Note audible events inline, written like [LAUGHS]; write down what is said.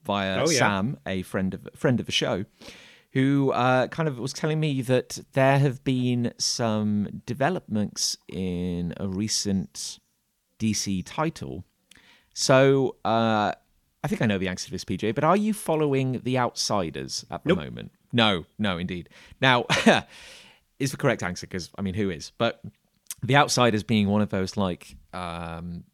via oh, yeah. Sam, a friend of friend of the show, who uh, kind of was telling me that there have been some developments in a recent DC title. So uh, I think I know the answer to this, PJ. But are you following the Outsiders at nope. the moment? no no indeed now [LAUGHS] is the correct answer because i mean who is but the outsiders being one of those like um,